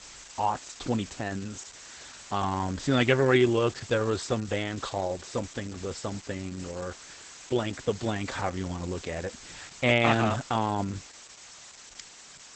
20-aughts, 2010s. Um seemed like everywhere you looked there was some band called something the something or blank the blank however you want to look at it and uh-huh. um